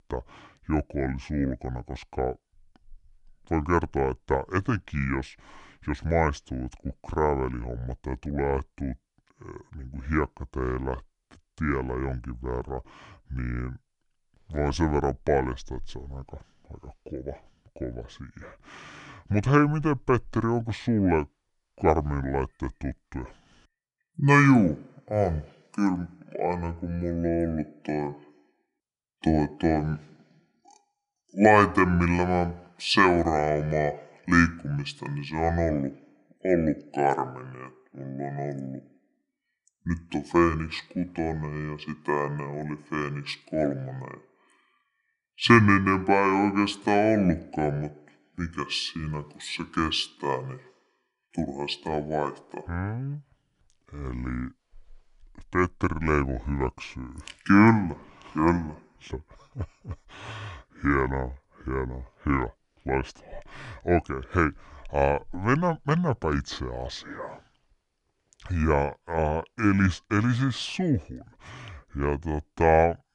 joko oli ulkona, koska voi kertoa, että etenkin jos, jos maistuu jotkut hommat ja tulee ajattua, niin kuin hiekkateillä tiellä jonkin verran, niin voin sen verran paljastaa, että se on aika, aika kova, kova, siihen. Mutta hei, miten Petteri, onko sulle Karmin laitteet tuttuja? No juu, on. Kyllä aina kun mulla on ollut toi, toi, toi, laite, millä mä seuraan omaa liikkumista, niin se on ollut, ollut Karmin. Et mulla on ollut, nyt on Phoenix 6 ja sitä ennen oli Phoenix 3. Sen enempää ei oikeastaan ollutkaan, mutta mikä siinä, kun se kestää, niin turhaistaan vaihtaa. Hmm. Eli Petteri Leivo hyväksyy. Kyllä, kyllä. Hienoa, hienoa, hyvä, loistavaa. Okei, okay, hei, mennäänpä itse asiaan. Ja, eli, eli siis suhun. Ja, tota,